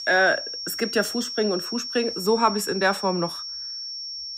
äh, es gibt ja Fußspringen und Fußspringen. So habe ich es in der Form noch